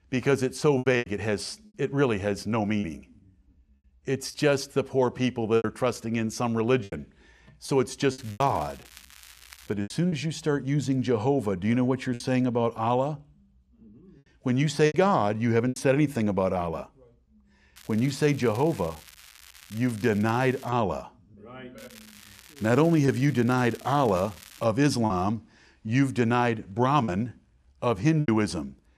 because it's so vague, it, has, it really has no meaning. It's just the poor people that are trusting in some religion. So it's just God. But as soon as you start using Jehovah, do you know what you're saying about Allah? When you say God, you haven't said anything about Allah. When you say Jehovah, you've denied Allah. Right. Not only have you denied Allah of Islam, you've denied Brahman of Hinduism